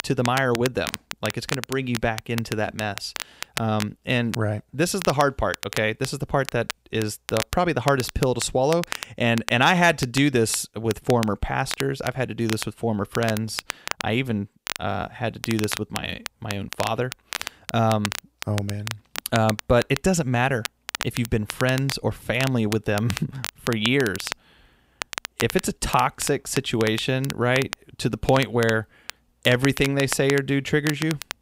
the mire with them. Like it's going to bring you back into that mess. Um and right. this is the hard part, okay? This is the part that is the probably the hardest pill to swallow, and and I had to do this with former pastors. I've had to do this with former friends. I even uh, had to do this with my my own father. Um, oh man! Uh, but it doesn't matter if you've been friends or family with them for years. If it's a toxic situation, right to the point where everything they say or do triggers you,